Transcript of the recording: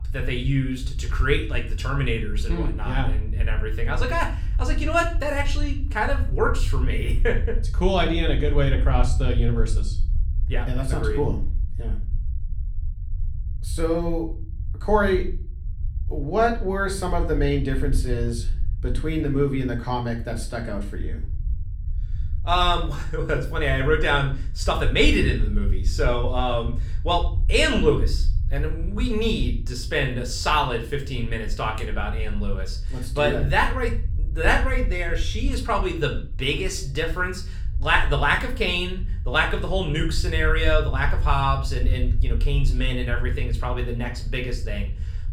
that they used to create like the Terminators and whatnot mm, yeah. and, and everything. I was like, ah, I was like, you know what? That actually kind of works for me. it's a cool idea and a good way to cross the universes. Yeah, yeah, that agreed. sounds cool. Yeah. So, Corey, what were some of the main differences? Between the movie and the comic that stuck out for you? Um, well, that's funny. I wrote down stuff that made it into the movie. So um, well, Ann Lewis, and we need to spend a solid 15 minutes talking about Anne Lewis. Let's do but it. But that right that right there, she is probably the biggest difference. La- the lack of Kane, the lack of the whole nuke scenario, the lack of Hobbes and and you know, Kane's men and everything is probably the next biggest thing.